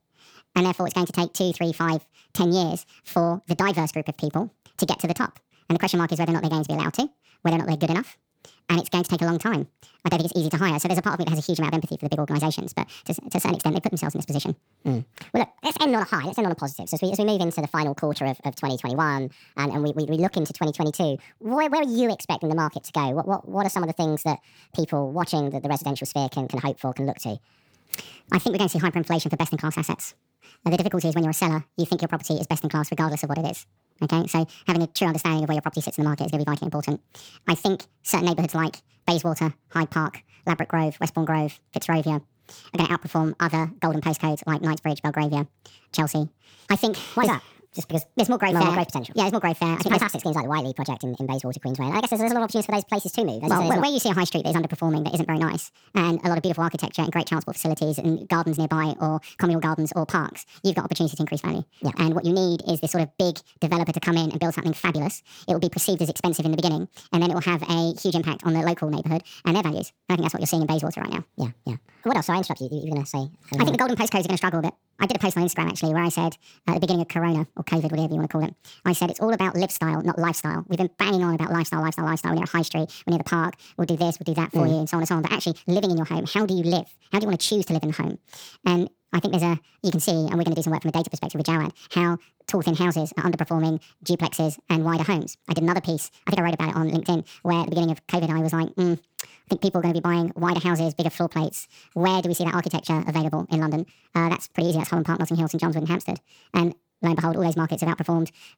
and therefore, it's going to take two, three, five, ten years for the diverse group of people to get to the top. And the question mark is whether or not they're going to be allowed to, whether or not they're good enough. And it's going to take a long time. I don't think it's easy to hire. So there's a part of me that has a huge amount of empathy for the big organisations, but to to a certain extent, they put themselves in this position. Mm. Well, look. Let's end on a high, let's end on a positive. So, as we, as we move into the final quarter of, of 2021 and, and we, we, we look into 2022, where, where are you expecting the market to go? What, what, what are some of the things that people watching the, the residential sphere can, can hope for, can look to? I think we're going to see hyperinflation for best in class assets. Uh, the difficulty is when you're a seller, you think your property is best in class regardless of what it is. Okay. So, having a true understanding of where your property sits in the market is going to be vitally important. I think certain neighborhoods like Bayswater, Hyde Park, Labrick Grove, Westbourne Grove, Fitzrovia are going to outperform other golden postcodes like Knightsbridge, Belgravia, Chelsea. I think. Why is this- that? Just because. There's more growth, more, there. more growth, potential. Yeah, there's more growth there. I think fantastic there's, schemes like the Wiley Project in, in Bayswater, Queensway, and I guess there's there's a lot of opportunities for those places to move. As well, you said, where, not... where you see a high street that is underperforming, that isn't very nice, and a lot of beautiful architecture and great transport facilities and gardens nearby or communal gardens or parks, you've got opportunity to increase value. Yeah, and what you need is this sort of big developer to come in and build something fabulous it will be perceived as expensive in the beginning and then it will have a huge impact on the local neighborhood and their values and i think that's what you're seeing in bayswater right now yeah yeah what else so i interrupt you you were going to say i, I think the golden postcodes are going to struggle a bit i did a post on instagram actually where i said at the beginning of corona or covid whatever you want to call it I said, it's all about lifestyle, not lifestyle. We've been banging on about lifestyle, lifestyle, lifestyle. We're near a high street, we're near the park, we'll do this, we'll do that for mm. you, and so on and so on. But actually, living in your home, how do you live? How do you want to choose to live in the home? And I think there's a, you can see, and we're going to do some work from a data perspective with Jawad, how tall, thin houses are underperforming duplexes and wider homes. I did another piece. I think I wrote about it on LinkedIn, where at the beginning of COVID, I was like, mm, I think people are going to be buying wider houses, bigger floor plates. Where do we see that architecture available in London? Uh, that's pretty easy. That's Holland Park, Notting Hill, St John's Wood, and Hampstead. And lo and behold, all those markets have outperformed